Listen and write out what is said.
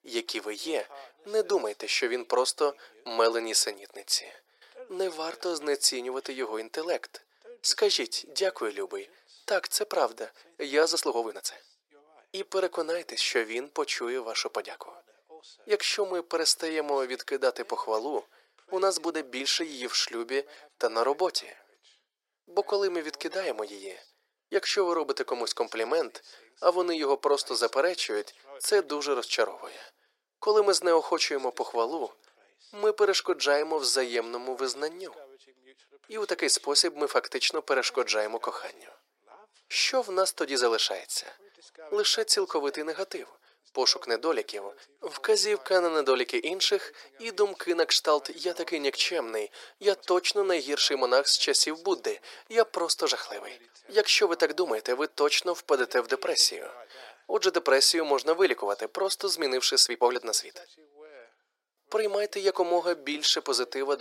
які ви є. Не думайте, що він просто мелені санітниці. Не варто знецінювати його інтелект. Скажіть дякую, Любий. Так це правда. Я заслуговую на це і переконайтеся, що він почує вашу подяку. Якщо ми перестаємо відкидати похвалу, у нас буде більше її в шлюбі та на роботі. Бо коли ми відкидаємо її, якщо ви робите комусь комплімент, а вони його просто заперечують, це дуже розчаровує. Коли ми знеохочуємо похвалу, ми перешкоджаємо взаємному визнанню і у такий спосіб ми фактично перешкоджаємо коханню. Що в нас тоді залишається? Лише цілковитий негатив, пошук недоліків, вказівка на недоліки інших, і думки на кшталт Я такий нікчемний, я точно найгірший монах з часів Будди, я просто жахливий. Якщо ви так думаєте, ви точно впадете в депресію. Отже, депресію можна вилікувати, просто змінивши свій погляд на світ. Приймайте якомога більше позитива